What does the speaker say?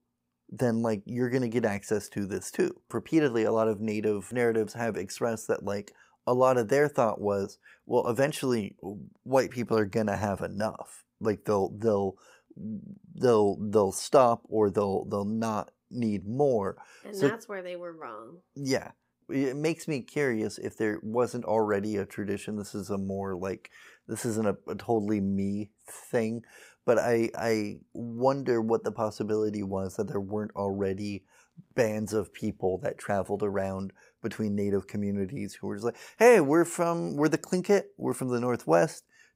then like you're going to get access to this too. Repeatedly, a lot of native narratives have expressed that like a lot of their thought was, well, eventually white people are going to have enough like they'll they'll they'll they'll stop or they'll they'll not need more and so, that's where they were wrong yeah it makes me curious if there wasn't already a tradition this is a more like this isn't a, a totally me thing but i i wonder what the possibility was that there weren't already bands of people that traveled around between native communities who were just like hey we're from we're the clinkit we're from the northwest